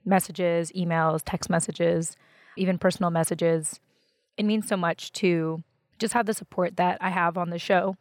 messages, emails, text messages, even personal messages, it means so much to just have the support that I have on the show.